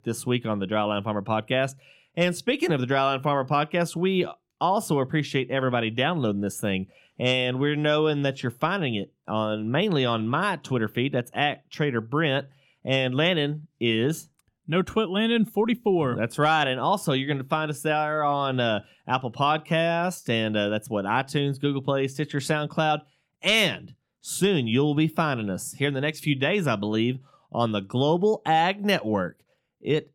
this week on the dryland farmer podcast and speaking of the dryland farmer podcast we also appreciate everybody downloading this thing, and we're knowing that you're finding it on mainly on my Twitter feed. That's at Trader Brent, and Landon is no twit. Landon forty four. That's right, and also you're going to find us there on uh, Apple Podcast, and uh, that's what iTunes, Google Play, Stitcher, SoundCloud, and soon you'll be finding us here in the next few days, I believe, on the Global Ag Network. It,